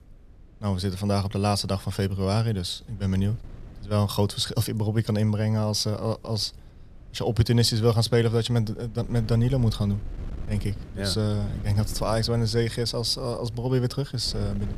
Nou, we zitten vandaag op de laatste dag van februari, dus ik ben benieuwd. Het is wel een groot verschil of je Bobby kan inbrengen als, uh, als, als je opportunistisch wil gaan spelen of dat je met, uh, met Danilo moet gaan doen, denk ik. Ja. Dus uh, ik denk dat het wel eigenlijk wel een zege is als Bobby als weer terug is uh,